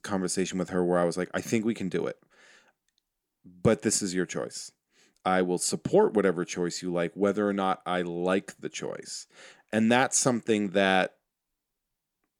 conversation with her where I was like, I think we can do it, but this is your choice. I will support whatever choice you like, whether or not I like the choice. And that's something that